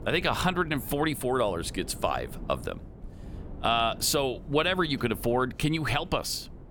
I think $144 gets five of them. Uh, so, whatever you can afford, can you help us